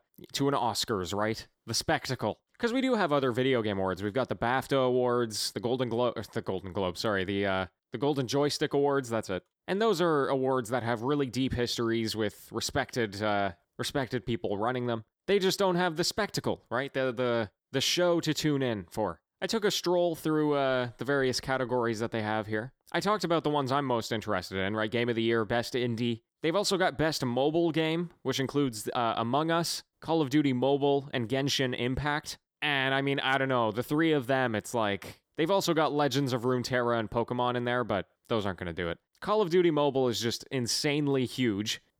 to an Oscars, right? The spectacle, because we do have other video game awards. We've got the BAFTA awards, the Golden Glo, the Golden Globe. Sorry, the uh the Golden Joystick Awards. That's it. And those are awards that have really deep histories with respected uh, respected people running them. They just don't have the spectacle, right? The the the show to tune in for. I took a stroll through uh the various categories that they have here. I talked about the ones I'm most interested in, right? Game of the Year, Best Indie. They've also got Best Mobile Game, which includes uh, Among Us, Call of Duty Mobile, and Genshin Impact. And I mean, I don't know, the three of them, it's like. They've also got Legends of Runeterra and Pokemon in there, but those aren't gonna do it. Call of Duty Mobile is just insanely huge.